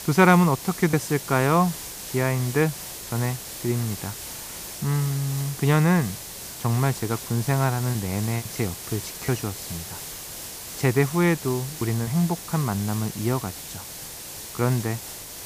두 사람은 어떻게 됐을까요? 비하인드 전해드립니다. 음 그녀는 정말 제가 군 생활하는 내내 제 옆을 지켜주었습니다. 제대 후에도 우리는 행복한 만남을 이어갔죠. 그런데